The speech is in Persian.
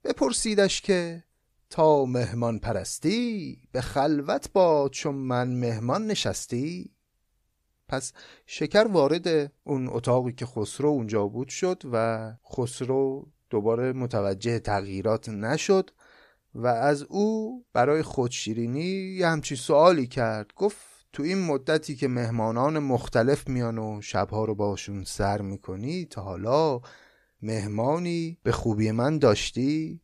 بپرسیدش که تا مهمان پرستی به خلوت با چون من مهمان نشستی پس شکر وارد اون اتاقی که خسرو اونجا بود شد و خسرو دوباره متوجه تغییرات نشد و از او برای خودشیرینی یه همچین سوالی کرد گفت تو این مدتی که مهمانان مختلف میان و شبها رو باشون سر میکنی تا حالا مهمانی به خوبی من داشتی؟